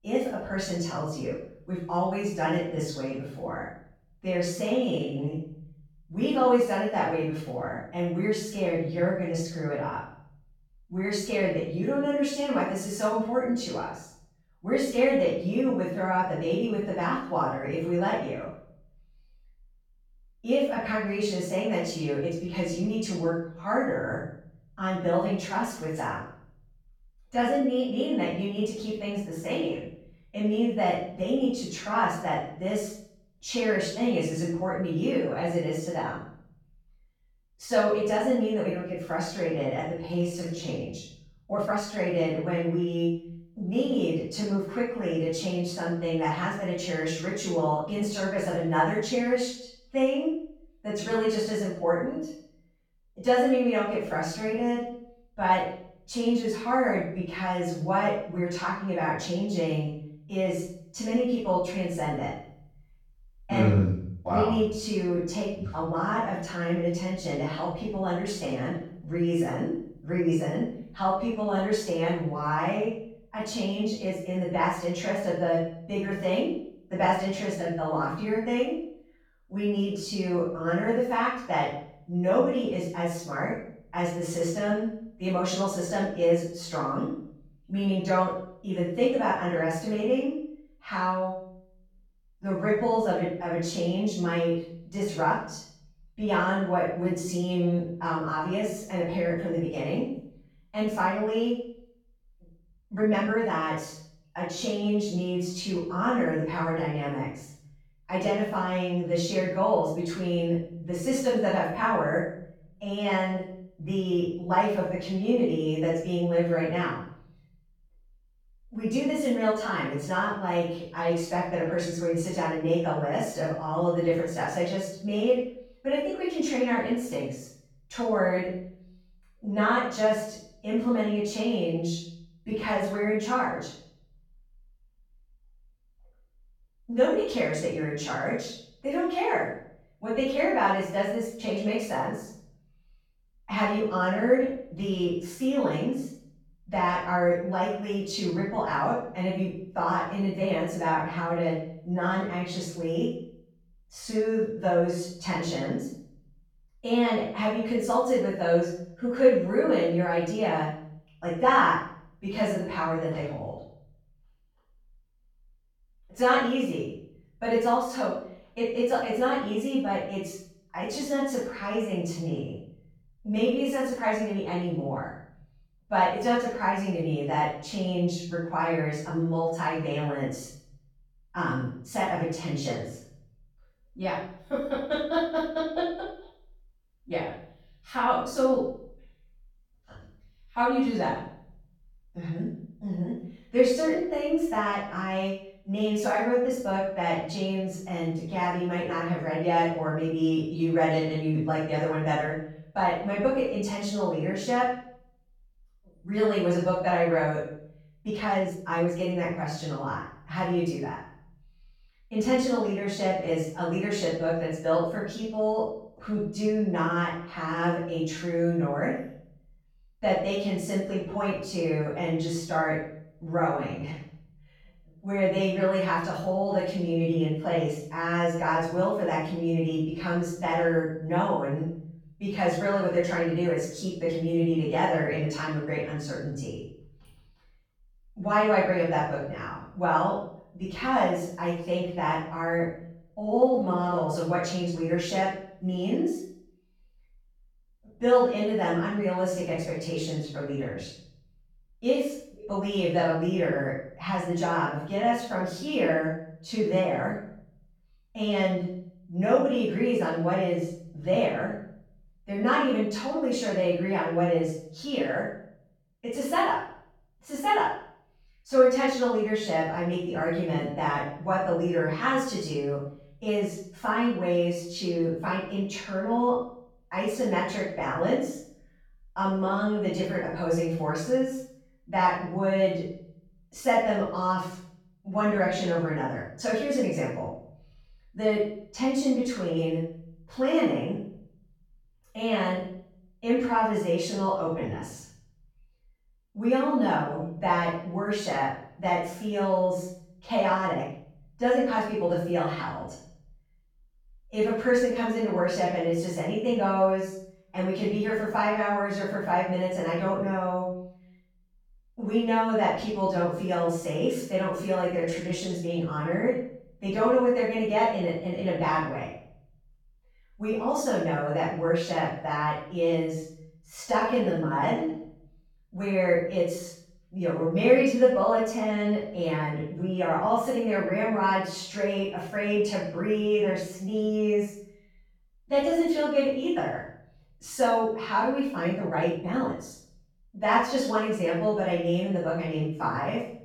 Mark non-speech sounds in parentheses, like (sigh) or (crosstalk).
if a person tells you, we've always done it this way before, they're saying, we've always done it that way before, and we're scared you're going to screw it up. We're scared that you don't understand why this is so important to us. We're scared that you would throw out the baby with the bathwater if we let you. If a congregation is saying that to you, it's because you need to work harder on building trust with them. Doesn't mean that you need to keep things the same. It means that they need to trust that this cherished thing is as important to you as it is to them. So it doesn't mean that we don't get frustrated at the pace of change or frustrated when we need to move quickly to change something that has been a cherished ritual in service of another cherished thing that's really just as important. It doesn't mean we don't get frustrated, but Change is hard because what we're talking about changing is to many people transcendent. And mm, wow. we need to take a lot of time and attention to help people understand reason, reason, help people understand why a change is in the best interest of the bigger thing, the best interest of the loftier thing. We need to honor the fact that nobody is as smart as the system the emotional system is strong meaning don't even think about underestimating how the ripples of a, of a change might disrupt beyond what would seem um, obvious and apparent from the beginning and finally remember that a change needs to honor the power dynamics identifying the shared goals between the systems that have power and the life of the community that's being lived right now we do this in real time it's not like i expect that a person's going to sit down and make a list of all of the different steps i just made but i think we can train our instincts toward not just implementing a change because we're in charge nobody cares that you're in charge they don't care what they care about is does this change make sense have you honored the feelings that are likely to ripple out? and have you thought in advance about how to non-anxiously soothe those tensions? And have you consulted with those who could ruin your idea like that because of the power that they hold? It's not easy, but it's also it, it's, it's not easy, but it's it's just not surprising to me. Maybe it's not surprising to me anymore. but it's not surprising to me that change requires a multivalent um, set of attentions. Yeah. (laughs) yeah. how so how do you do that? Mm-hmm. Mm-hmm. There's certain things that I named. so I wrote this book that James and Gabby might not have read yet, or maybe you read it and you like the other one better. But my book, Intentional Leadership, really was a book that I wrote because I was getting that question a lot. How do you do that? Intentional Leadership is a leadership book that's built for people who do not have a true north that they can simply point to and just start rowing, where they really have to hold a community in place as God's will for that community becomes better known. Because really, what they're trying to do is keep the community together in a time of great uncertainty. Why do I bring up that book now? Well, because I think that our old models of what change leadership means build into them unrealistic expectations for leaders. If we believe that a leader has the job of get us from here to there, and nobody agrees on what is there. They're not even totally sure they agree on what is here. It's a setup. It's a setup. So, intentional leadership, I make the argument that what the leader has to do is find ways to find internal isometric balance among the different opposing forces that would set them off one direction over another. So, here's an example the tension between planning and improvisational openness. We all know that worship that feels chaotic doesn't cause people to feel held. If a person comes into worship and it's just anything goes and we could be here for 5 hours or for 5 minutes and I don't know we know that people don't feel safe, they don't feel like their traditions being honored. They don't know what they're going to get in, a, in in a bad way. We also know that worship that is stuck in the mud, where it's, you know we're married to the bulletin and we are all sitting there ramrod straight, afraid to breathe or sneeze. That doesn't feel good either. So how do we find the right balance? That's just one example but I name in the book I name five.